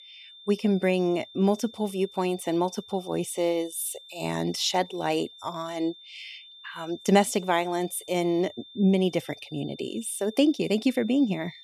we can bring multiple viewpoints and multiple voices and shed light on. Um, domestic violence in many different communities. So, thank you. Thank you for being here.